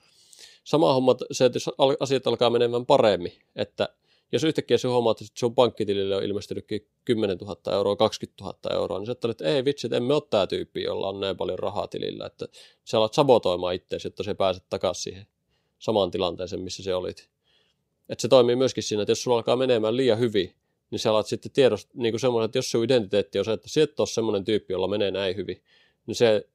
Sama homma että jos asiat alkaa menemään paremmin, että jos yhtäkkiä se huomaat, että sun pankkitilille on ilmestynyt 10 000 euroa, 20 000 euroa, niin sä ottaa, että ei vitsi, että emme ole tämä tyyppi, jolla on näin paljon rahaa tilillä, että sä alat sabotoimaan itseäsi, että sä pääset takaisin siihen samaan tilanteeseen, missä se oli. se toimii myöskin siinä, että jos sulla alkaa menemään liian hyvin, niin sä alat sitten tiedostaa, niin kuin semmoinen, että jos sun identiteetti on se, että sieltä et on semmoinen tyyppi, jolla menee näin hyvin, niin se